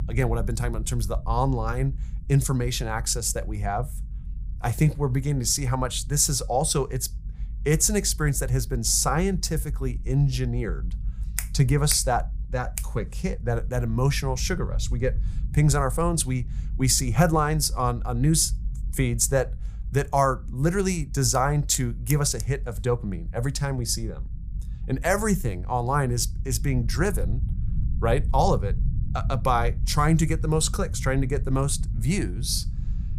again what i've been talking about in terms of the online information access that we have i think we're beginning to see how much this is also it's it's an experience that has been scientifically engineered to give us that that quick hit that that emotional sugar rush we get pings on our phones we we see headlines on on news feeds that that are literally designed to give us a hit of dopamine every time we see them and everything online is is being driven right all of it uh, by trying to get the most clicks trying to get the most views